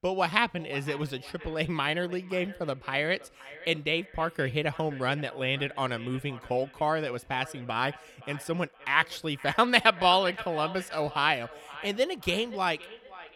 but what happened is it was a triple-a minor league game for the Pirates and Dave Parker hit a home run that landed on a moving coal car that was passing by and someone actually found that ball in Columbus Ohio and then a game like